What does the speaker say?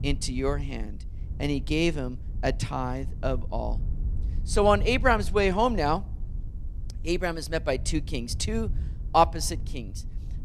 into your hand. And he gave him a tithe of all. So on Abraham's way home now, Abraham is met by two kings, two opposite kings.